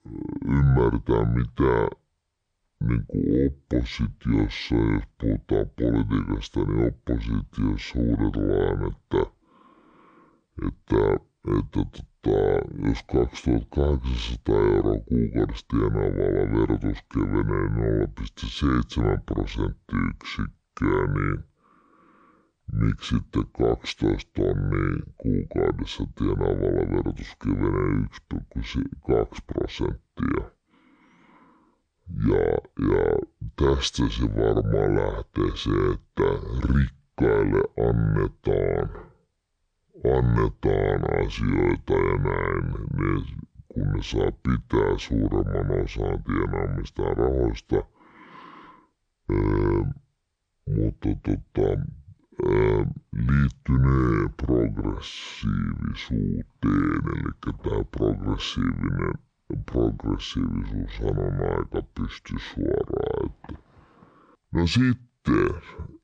ymmärretään, mitä niin oppositiossa, jos puhutaan politiikasta, niin oppositiossa uudellaan, että, että, että tota, jos 2800 euroa kuukaudessa tienaavalla verotus kevenee 0,7 prosenttiyksikköä, niin miksi sitten 12 tonni kuukaudessa tienaavalla verotus 1,2 prosenttia. Ja, ja, tästä se varmaan lähtee se, että rikkaille annetaan, annetaan asioita ja näin, niin kun ne saa pitää suuremman osan tienaamistaan rahoista. Ö, mutta tota, liittynee progressiivisuuteen, eli tämä progressiivinen, progressiivisuus on aika pysty suoraan. Että. no sitten,